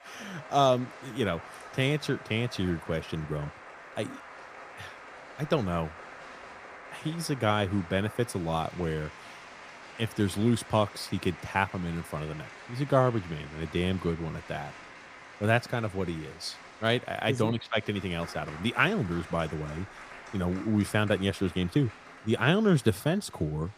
Um, you know, to answer to answer your question, Grump, I, I don't know. He's a guy who benefits a lot. Where if there's loose pucks, he could tap them in in front of the net. He's a garbage man and a damn good one at that. But that's kind of what he is, right? I, is I don't he? expect anything else out of him. The Islanders, by the way, you know, we found out in yesterday's game too. The Islanders' defense corps